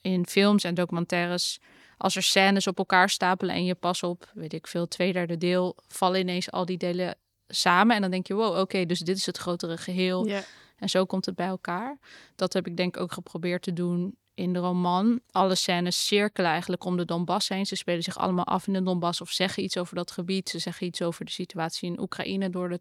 in films en documentaires... Als er scènes op elkaar stapelen en je pas op, weet ik veel, tweederde deel. vallen ineens al die delen samen. En dan denk je: wow, oké, okay, dus dit is het grotere geheel. Ja. En zo komt het bij elkaar. Dat heb ik, denk ik, ook geprobeerd te doen in de roman. Alle scènes cirkelen eigenlijk om de Donbass heen. Ze spelen zich allemaal af in de Donbass of zeggen iets over dat gebied. Ze zeggen iets over de situatie in Oekraïne door de